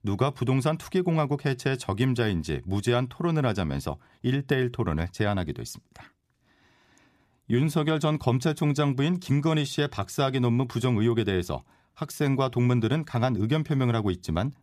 누가 부동산 투기공화국 해체의 적임자인지 무제한 토론을 하자면서 1대1 토론을 제안하기도 했습니다. 윤석열 전 검찰총장 부인 김건희 씨의 박사학위 논문 부정 의혹에 대해서 학생과 동문들은 강한 의견 표명을 하고 있지만